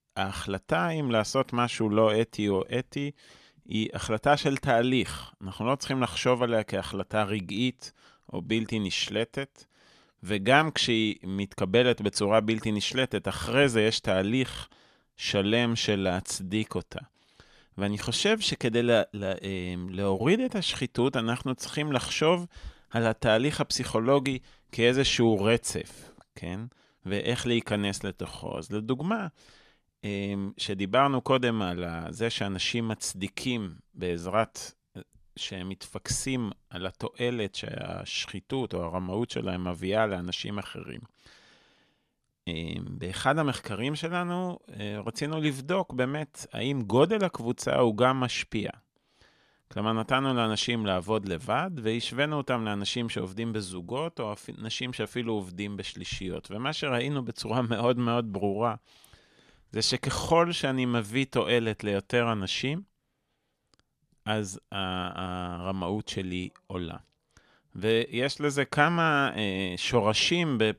אם לעשות משהו לא אתי או אתי, היא החלטה של תהליך, אנחנו לא צריכים לחשוב עליה כהחלטה רגעית או בלתי נשלטת, וגם כשהיא מתקבלת בצורה בלתי נשלטת, אחרי זה יש תהליך שלם של להצדיק אותה. ואני חושב שכדי לה, לה, להוריד את השחיתות, אנחנו צריכים לחשוב על התהליך הפסיכולוגי כאיזשהו רצף, כן? ואיך להיכנס לתוכו. אז לדוגמה, שדיברנו קודם על זה שאנשים מצדיקים בעזרת, שהם מתפקסים על התועלת שהשחיתות או הרמאות שלהם מביאה לאנשים אחרים. באחד המחקרים שלנו רצינו לבדוק באמת האם גודל הקבוצה הוא גם משפיע. כלומר, נתנו לאנשים לעבוד לבד והשווינו אותם לאנשים שעובדים בזוגות או אנשים שאפילו עובדים בשלישיות. ומה שראינו בצורה מאוד מאוד ברורה, זה שככל שאני מביא תועלת ליותר אנשים, אז הרמאות שלי עולה. ויש לזה כמה אה, שורשים